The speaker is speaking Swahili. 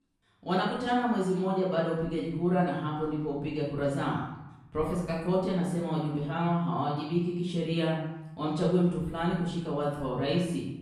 mwezi mmoja baada ya upigaji kura na hapo ndipo hupiga kura zao profesa kakoti anasema wajumbe hawa hawawajibiki kisheria wamchague mtu fulani kushika wadhfu wa urahisi